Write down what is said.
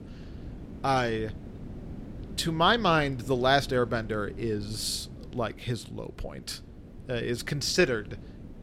I to my mind the last airbender is like his low point uh, is considered